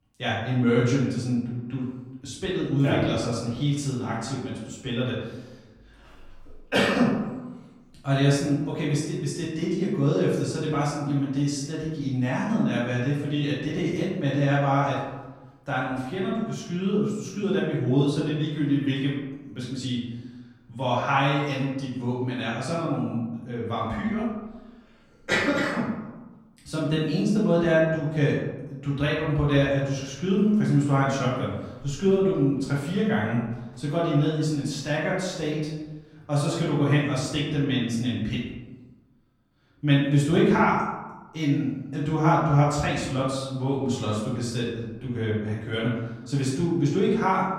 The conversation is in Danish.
ja, emergent det er sådan, du du spillet udvikler ja. sig sådan hele tiden aktivt mens du spiller det og det er sådan Okay hvis det, hvis det er det de er gået efter Så er det bare sådan Jamen det er slet ikke i nærheden af at være det Fordi at det det er endt med Det er bare at Der er nogle fjender du kan skyde Og hvis du skyder dem i hovedet Så er det ligegyldigt hvilke Hvad skal man sige Hvor high end dit våben er Og så er der nogle øh, vampyrer. som den eneste måde der Du kan Du dræber dem på Det er at du skal skyde dem Fx hvis du har en shotgun Så skyder du dem 3-4 gange Så går de ned i sådan et Staggered state og så skal du gå hen og stikke dem inden en, en pind. Men hvis du ikke har en du har du har tre slots våbenslots, du kan se, du kan have kørende. Så hvis du hvis du ikke har